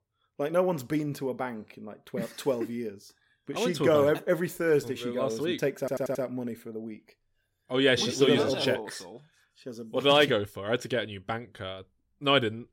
Like, no one's been to a bank in like 12, 12 years. But I she'd go ev- every Thursday, every she goes week. and takes out money for the week. Oh, yeah, she still uses checks. checks. She has a What did I go for? I had to get a new bank card. No, I didn't.